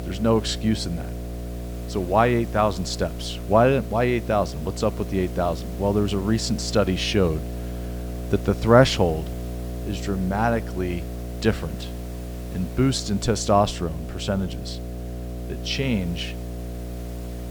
There's no excuse in that so why 8000 steps why, why 8000 what's up with the 8000 well there's a recent study showed that the threshold is dramatically different in boost in testosterone percentages that change